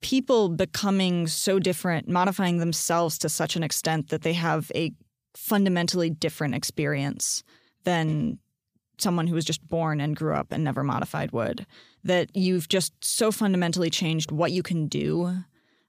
people becoming so different, modifying themselves to such an extent that they have a fundamentally different experience than someone who was just born and grew up and never modified would. That you've just so fundamentally changed what you can do